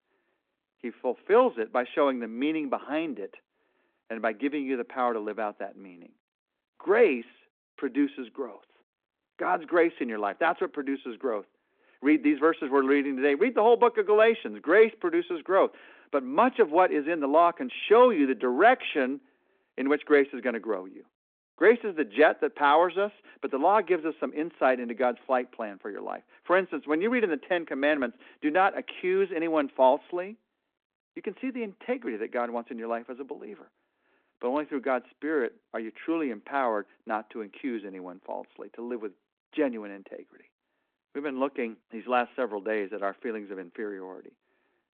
He fulfills it by showing the meaning behind it and by giving you the power to live out that meaning. Grace produces growth. God's grace in your life, that's what produces growth. Read these verses we're reading today, read the whole book of Galatians. Grace produces growth. But much of what is in the law can show you the direction. In which grace is going to grow you. Grace is the jet that powers us, but the law gives us some insight into God's flight plan for your life. For instance, when you read in the Ten Commandments, do not accuse anyone falsely, you can see the integrity that God wants in your life as a believer. But only through God's Spirit are you truly empowered not to accuse anyone falsely, to live with genuine integrity. We've been looking these last several days at our feelings of inferiority